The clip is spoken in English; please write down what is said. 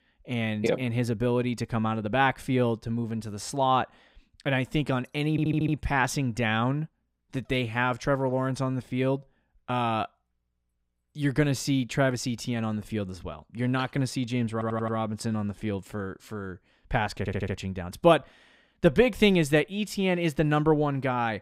and yeah. and his ability to come out of the backfield to move into the slot. And I think on any passing down. That they have Trevor Lawrence on the field, uh, you're going to see Travis Etienne on the field as well. You're not going to see James Robinson on the field for for pass catching downs. But the big thing is that Etienne is the number one guy